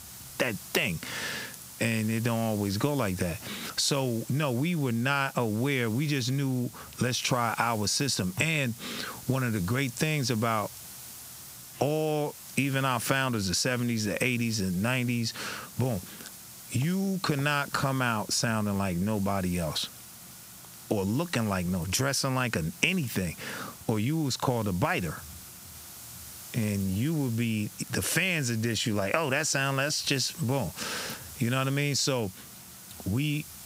that thing and it don't always go like that so no we were not aware we just knew let's try our system and one of the great things about all even our founders, the 70s, the 80s, and 90s, boom, you could not come out sounding like nobody else, or looking like, no, dressing like anything, or you was called a biter. and you would be the fans of this, you like, oh, that sound, that's just boom. you know what i mean? so we